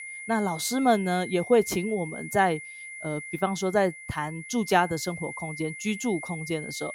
。那老师们呢，也会请我们在呃，比方说在谈住家的生活空间、居住空间的时候